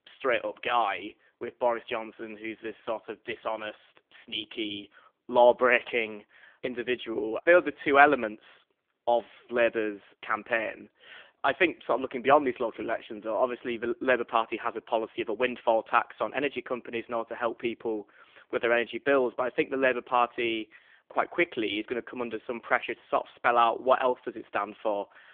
straight up guy, with Boris Johnson, who's this sort of dishonest, sneaky, law breaking individual. are The two elements of Labour's campaign. I think sort of looking beyond these local elections though, obviously the Labour Party has a policy of a windfall tax on energy companies in order to help people with their energy bills. But I think the Labour Party quite quickly is going to come under some pressure to sort of spell out what else does it stand for.